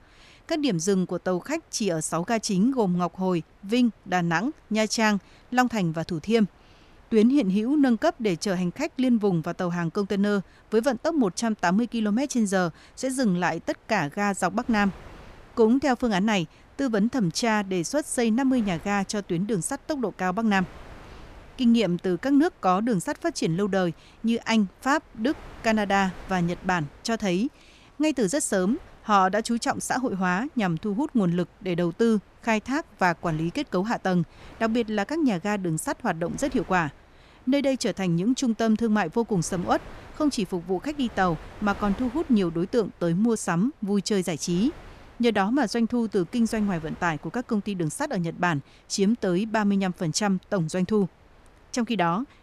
Các điểm dừng của tàu khách chỉ ở 6 ga chính gồm Ngọc Hồi, Vinh, Đà Nẵng, Nha Trang, Long Thành và Thủ Thiêm. Tuyến hiện hữu nâng cấp để chở hành khách liên vùng và tàu hàng container với vận tốc 180 km h sẽ dừng lại tất cả ga dọc Bắc Nam. Cũng theo phương án này, tư vấn thẩm tra đề xuất xây 50 nhà ga cho tuyến đường sắt tốc độ cao Bắc Nam. Kinh nghiệm từ các nước có đường sắt phát triển lâu đời như Anh, Pháp, Đức, Canada và Nhật Bản cho thấy, ngay từ rất sớm, họ đã chú trọng xã hội hóa nhằm thu hút nguồn lực để đầu tư, khai thác và quản lý kết cấu hạ tầng, đặc biệt là các nhà ga đường sắt hoạt động rất hiệu quả. Nơi đây trở thành những trung tâm thương mại vô cùng sầm uất, không chỉ phục vụ khách đi tàu mà còn thu hút nhiều đối tượng tới mua sắm, vui chơi giải trí. Nhờ đó mà doanh thu từ kinh doanh ngoài vận tải của các công ty đường sắt ở Nhật Bản chiếm tới 35% tổng doanh thu. Trong khi đó,